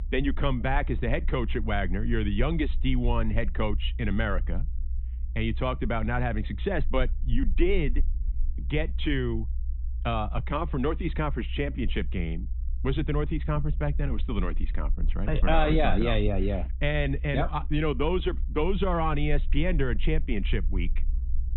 then you come back as the head coach at Wagner. You're the youngest D1 head coach in America. And you talked about not having success, but you did get to uh, a conference, Northeast Conference championship game. Was it the Northeast Conference back then? It was still the Northeast Conference, right? I, uh, or, or yeah, yeah, up. yeah, yeah. And, and, yeah. Uh, you know, those are, those are on ESPN during championship week.